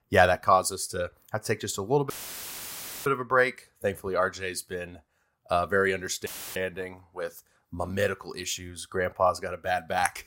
yeah that caused us to have to take just a little bit of a break thankfully R J has been uh, very understanding with my medical issues Grandpa's got a bad back